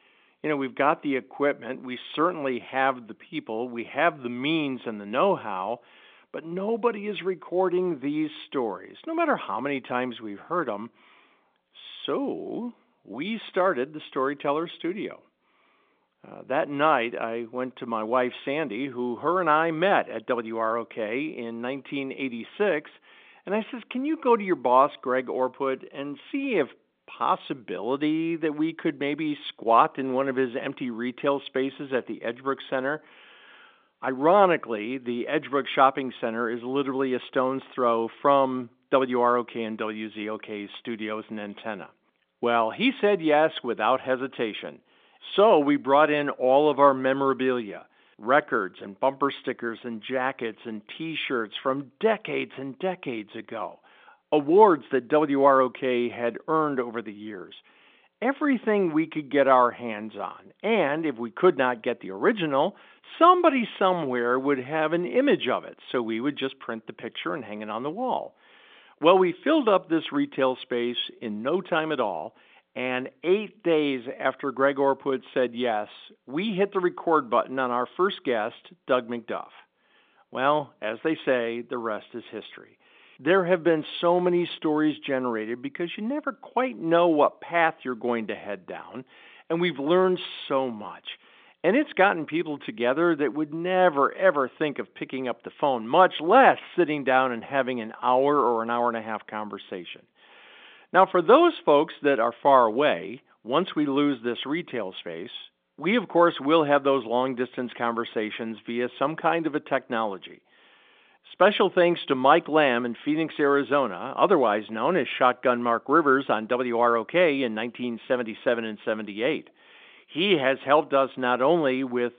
You know, we've got the equipment, we certainly have the people, we have the means and the know how, but nobody is recording these stories, no matter how many times we've heard them. So we started the Storyteller Studio. Uh, that night, I went to my wife Sandy, who her and I met at WROK in 1986, and I says, "Can you go to your boss, Greg Orput, and see if possibility that we could maybe squat in one of his empty retail spaces at the Edgebrook Center?" Ironically, the Edgebrook Shopping Center is literally a stone's throw from WROK and WZOK's studios and antenna. Well, he said yes without hesitation. So, we brought in all of our memorabilia records and bumper stickers and jackets and t shirts from decades and decades ago, awards that WROK had earned over the years, everything we could get our hands on. And if we could not get the original, somebody somewhere would have an image of it. So, we would just print the picture and hang it on the wall. Well, we filled up this retail space in no time at all. And eight days after Greg Orput said yes, we hit the record button on our first guest, Doug McDuff. Well, as they say, the rest is history. There have been so many stories generated because you never quite know what path you're going to head down. And we've learned so much. And it's gotten people together that would never, ever think of picking up the phone, much less sitting down and having an hour or an hour and a half conversation. Now, for those folks that are far away, once we lose this retail space, we of course will have those long distance conversations via some kind of a technology. Special thanks to Mike Lamb in Phoenix, Arizona, otherwise known as Shotgun Mark Rivers on WROK in 1977 and 78. He has helped us not only with